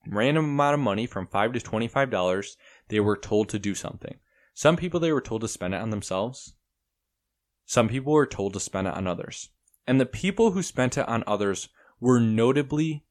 random amount of money from 5 to 25 dollars they were told to do something some people they were told to spend it on themselves some people were told to spend it on others and the people who spent it on others were notably